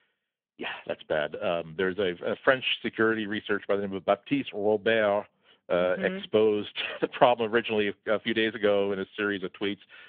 Yeah, that's bad. Um, there's a, a French security researcher by the name of Baptiste Robert uh, mm-hmm. exposed the problem originally a few days ago in a series of tweets,